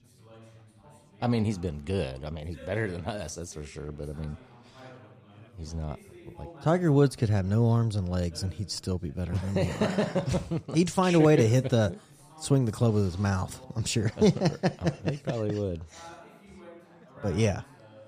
i mean he's been good i mean he's better than us that's for sure but i mean he's not like tiger woods could have no arms and legs and he'd still be better than me he'd find sure. a way to hit the swing the club with his mouth i'm sure right. he probably would but yeah